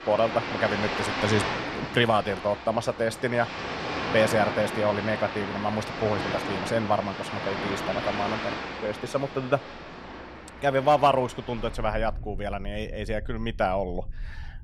puolelta. Mä kävin nyt sitten siis privaatilta ottamassa testin ja PCR-testi oli negatiivinen. Mä en muista puhuisin tästä viimeisen, en varmaan, koska mä kävin tiistaina tai maanantaina testissä, mutta tätä, tota... Kävi vaan varuksi, kun tuntui, että se vähän jatkuu vielä, niin ei, ei siellä kyllä mitään